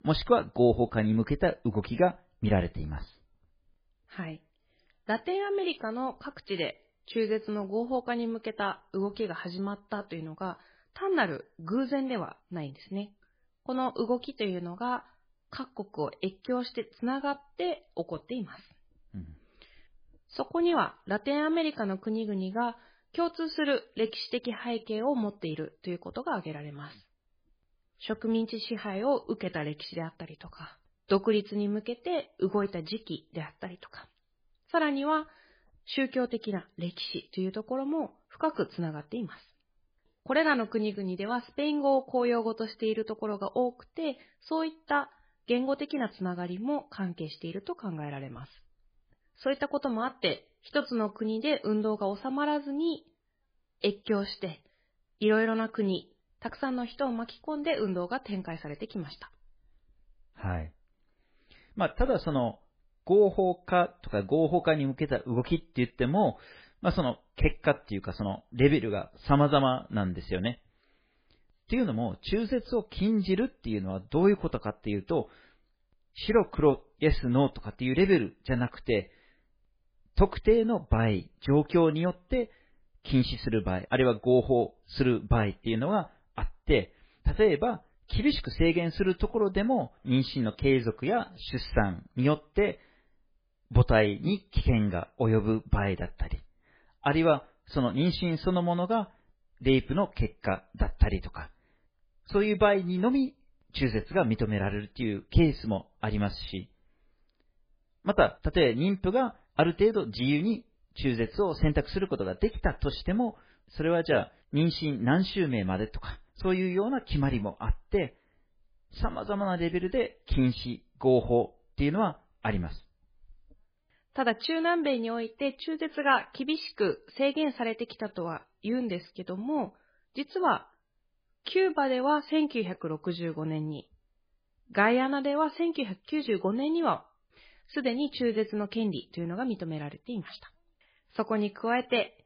もしくは合法化に向けた動きが見られていますはい、ラテンアメリカの各地で中絶の合法化に向けた動きが始まったというのが単なる偶然ではないんですねこの動きというのが各国を越境してててつながっっ起こっています、うん、そこにはラテンアメリカの国々が共通する歴史的背景を持っているということが挙げられます植民地支配を受けた歴史であったりとか独立に向けて動いた時期であったりとかさらには宗教的な歴史というところも深くつながっていますこれらの国々ではスペイン語を公用語としているところが多くてそういった言語的な,つながりも関係していると考えられますそういったこともあって一つの国で運動が収まらずに越境していろいろな国たくさんの人を巻き込んで運動が展開されてきました、はいまあ、ただその合法化とか合法化に向けた動きって言っても、まあ、その結果っていうかそのレベルが様々なんですよね。っていうのも、中絶を禁じるっていうのはどういうことかっていうと、白黒、yes, no とかっていうレベルじゃなくて、特定の場合、状況によって禁止する場合、あるいは合法する場合っていうのがあって、例えば厳しく制限するところでも妊娠の継続や出産によって母体に危険が及ぶ場合だったり、あるいはその妊娠そのものがレイプの結果だったりとか、そういう場合にのみ中絶が認められるというケースもありますしまた、たとえば妊婦がある程度自由に中絶を選択することができたとしてもそれはじゃあ妊娠何週目までとかそういうような決まりもあって様々なレベルで禁止合法っていうのはありますただ中南米において中絶が厳しく制限されてきたとは言うんですけども実はキューバでは1965年にガイアナでは1995年にはすでに中絶の権利というのが認められていましたそこに加えて